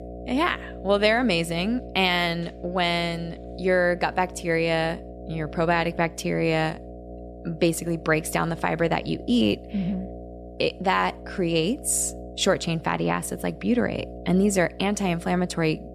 Yeah. Well, they're amazing and when your gut bacteria, your probiotic bacteria basically breaks down the fiber that you eat, mm-hmm. it, that creates short-chain fatty acids like butyrate. And these are anti-inflammatory,